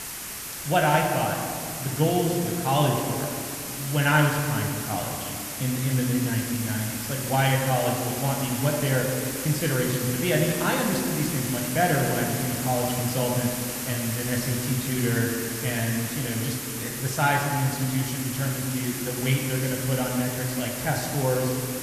what I thought the goals of the college were when I was applying for college. In, in the mid 1990s like why a college would want me what their considerations would be I mean, I understood these things much better when I became a college consultant and an SAT tutor, and you know just the size of the institution determines the the weight they're going to put on metrics like test scores.